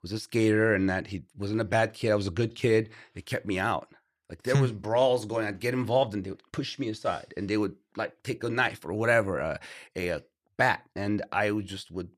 was a skater and that he wasn't a bad kid. I was a good kid. They kept me out. Like there was hmm. brawls going I'd get involved and they would push me aside and they would like take a knife or whatever a a bat and I would just would